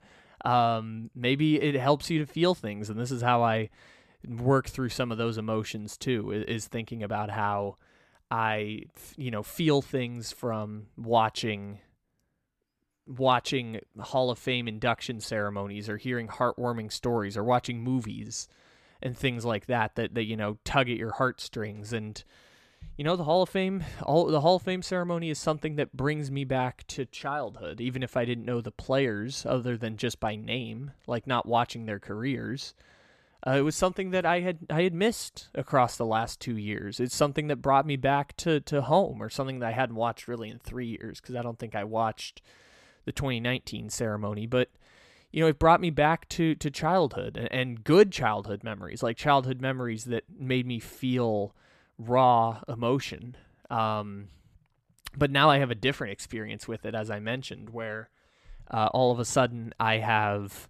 um, maybe it helps you to feel things. And this is how I work through some of those emotions too is thinking about how i you know feel things from watching watching hall of fame induction ceremonies or hearing heartwarming stories or watching movies and things like that that that you know tug at your heartstrings and you know the hall of fame all the hall of fame ceremony is something that brings me back to childhood even if i didn't know the players other than just by name like not watching their careers uh, it was something that I had I had missed across the last two years. It's something that brought me back to, to home, or something that I hadn't watched really in three years because I don't think I watched the twenty nineteen ceremony. But you know, it brought me back to to childhood and, and good childhood memories, like childhood memories that made me feel raw emotion. Um, but now I have a different experience with it, as I mentioned, where uh, all of a sudden I have.